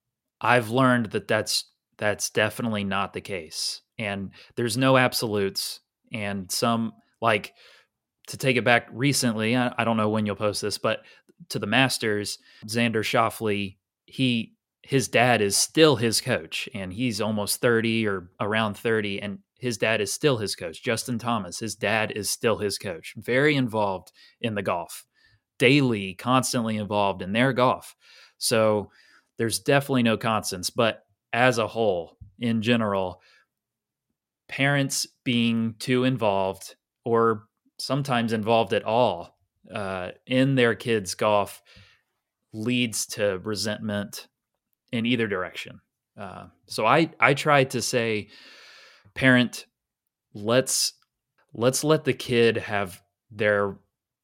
I've learned that that's that's definitely not the case. And there's no absolutes. And some like to take it back. Recently, I don't know when you'll post this, but to the Masters, Xander Shoffley, he his dad is still his coach, and he's almost thirty or around thirty, and his dad is still his coach. Justin Thomas, his dad is still his coach. Very involved in the golf. Daily, constantly involved in their golf, so there's definitely no constants. But as a whole, in general, parents being too involved or sometimes involved at all uh, in their kids' golf leads to resentment in either direction. Uh, so I I try to say, parent, let's let's let the kid have their